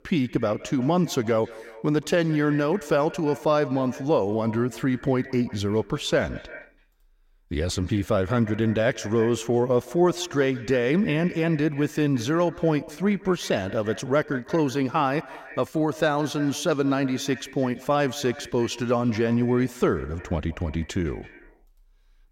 peak about two months ago when the 10-year note fell to a five-month low under 3.80%. The S&P 500 index rose for a fourth straight day and ended within 0.3% of its record closing high of 4,796.56 posted on January 3rd of 2022.